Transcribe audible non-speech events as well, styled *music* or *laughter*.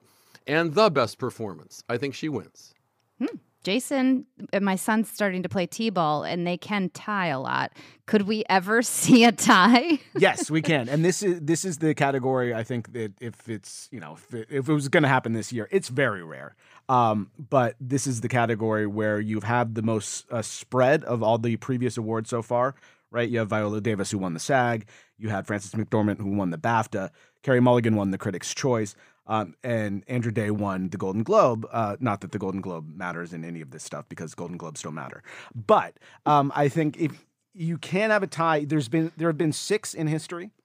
and the best performance, I think she wins jason and my son's starting to play t-ball and they can tie a lot could we ever see a tie *laughs* yes we can and this is this is the category i think that if it's you know if it, if it was going to happen this year it's very rare um, but this is the category where you've had the most uh, spread of all the previous awards so far right you have viola davis who won the sag you had francis mcdormand who won the bafta kerry mulligan won the critic's choice um, and Andrew Day won the Golden Globe. Uh, not that the Golden Globe matters in any of this stuff, because Golden Globes don't matter. But um, I think if you can have a tie, there's been there have been six in history,